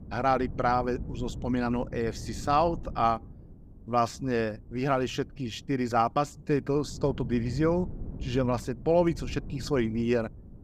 hrali práve už zo spomínanú AFC South a vlastne vyhrali všetky 4 zápasy tejto, s touto divíziou, čiže vlastne polovicu všetkých svojich vír